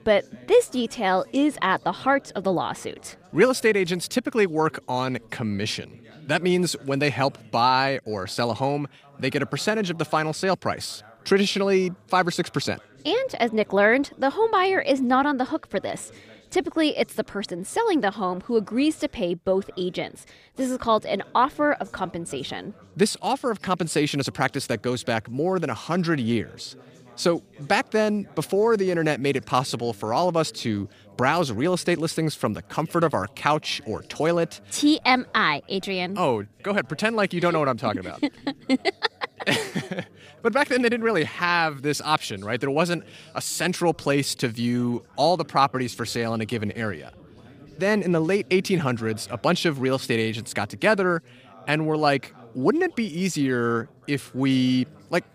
but this detail is at the heart of the lawsuit real estate agents typically work on commission that means when they help buy or sell a home they get a percentage of the final sale price traditionally five or six percent. and as nick learned the home buyer is not on the hook for this typically it's the person selling the home who agrees to pay both agents this is called an offer of compensation. this offer of compensation is a practice that goes back more than a hundred years. So back then before the internet made it possible for all of us to browse real estate listings from the comfort of our couch or toilet. TMI, Adrian. Oh, go ahead, pretend like you don't know what I'm talking about. but back then they didn't really have this option, right? There wasn't a central place to view all the properties for sale in a given area. Then in the late 1800s, a bunch of real estate agents got together and were like, wouldn't it be easier if we like